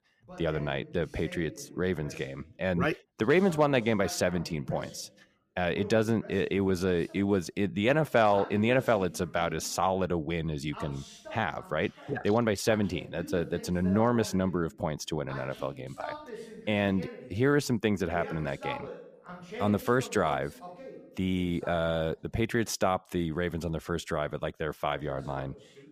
The other night, the Patriots Ravens game, and right. the Ravens won that game by seventeen points. Uh, it doesn't. It, it was a. It was it, the NFL. In the NFL, it's about as solid a win as you can have, right? Yes. They won by seventeen. That's a. That's an enormous number of points to win an NFL game by. And here are some things that happened in that game. On the first drive, the uh, the Patriots stopped the Ravens on their first drive at like their five yard line.